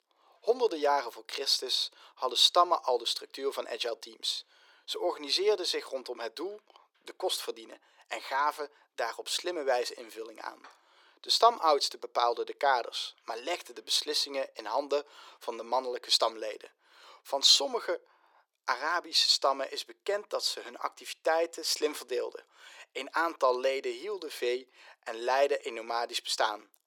Honderden jaren voor Christus hadden stammen al de structuur van agile teams. Ze organiseerden zich rondom het doel de kost verdienen en gaven daarop slimme wijze invulling aan. De stamoudsten bepaalden de kaders, maar legden de beslissingen in handen van de mannelijke stamleden. Van sommige Arabische stammen is bekend dat ze hun activiteiten slim verdeelden. Een aantal leden hielden vee en leidde een nomadisch bestaan,